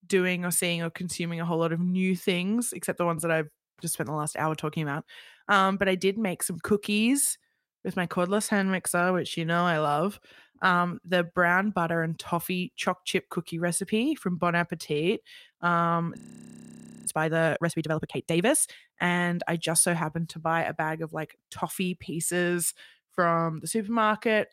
Doing or seeing or consuming a whole lot of new things, except the ones that I've just spent the last hour talking about. Um, but I did make some cookies with my cordless hand mixer, which you know I love. Um, the brown butter and toffee chalk chip cookie recipe from Bon Appetit. Um, it's by the recipe developer Kate Davis. And I just so happened to buy a bag of like toffee pieces from the supermarket